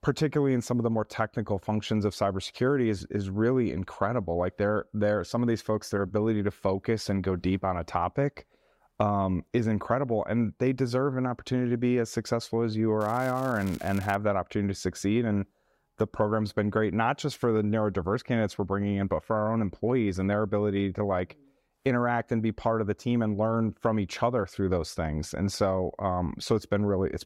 particularly in some of the more technical functions of cybersecurity is is really incredible. Like they there some of these folks, their ability to focus and go deep on a topic um, is incredible and they deserve an opportunity to be as successful as you or I are and and have that opportunity to succeed and the program's been great not just for the neurodiverse candidates we're bringing in but for our own employees and their ability to like interact and be part of the team and learn from each other through those things and so um so it's been really